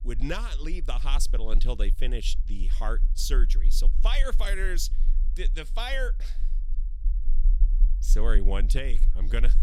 would not leave the hospital until they finished the heart surgery. So firefighters, the, the fire Sorry, one take. I'm going to